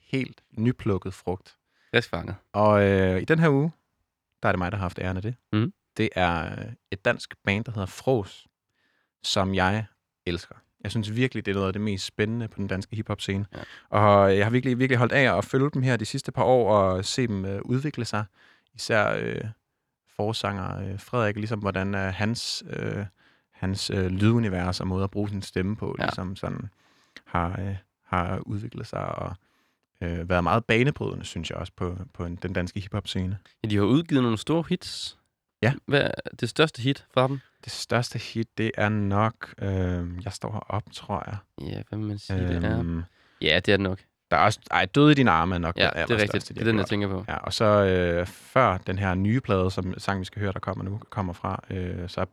Helt nyplukket frugt. Frisk fanger. Og uh, i den her uge, der er det mig, der har haft æren af det. Mm. Det er et dansk band der hedder Fros, som jeg elsker. Jeg synes virkelig det er noget af det mest spændende på den danske hiphop scene. Ja. Og jeg har virkelig virkelig holdt af at følge dem her de sidste par år og se dem udvikle sig. Især øh, forsanger Frederik ligesom hvordan øh, hans øh, hans øh, lydunivers og måde at bruge sin stemme på ja. ligesom sådan har øh, har udviklet sig og øh, været meget banebrydende, synes jeg også på på en, den danske hiphop scene. Ja, De har udgivet nogle store hits. Ja. Hvad er det største hit for dem? Det største hit, det er nok... Øh, jeg står op, tror jeg. Ja, hvad vil man siger æm... det er? Ja, det er det nok. Der er også, ej, død i din arme er nok ja, det, er rigtigt. Det, det er, rigtigt. Største, det det er jeg den, jeg, det, jeg tænker på. Ja, og så øh, før den her nye plade, som sang, vi skal høre, der kommer nu, kommer fra, øh, så